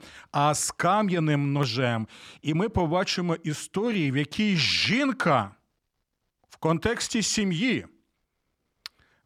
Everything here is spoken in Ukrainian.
а з кам'яним ножем. І ми побачимо історії, в якій жінка. В контексті сім'ї.